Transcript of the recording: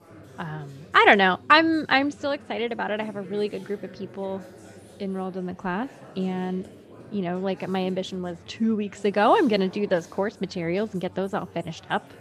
I don't know. I'm I'm still excited about it. I have a really good group of people enrolled in the class, and you know, like my ambition was two weeks ago. I'm going to do those course materials and get those all finished up.